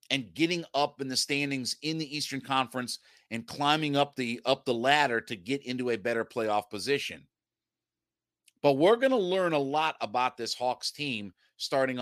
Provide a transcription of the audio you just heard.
and getting up in the standings in the Eastern Conference and climbing up the up the ladder to get into a better playoff position. But we're going to learn a lot about this Hawks team starting